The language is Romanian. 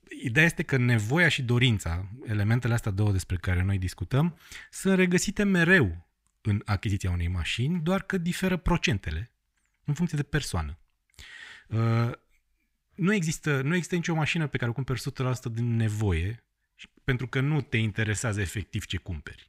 ideea este că nevoia și dorința, elementele astea două despre care noi discutăm, sunt regăsite mereu în achiziția unei mașini, doar că diferă procentele în funcție de persoană. nu există, nu există nicio mașină pe care o cumperi 100% din nevoie, pentru că nu te interesează efectiv ce cumperi.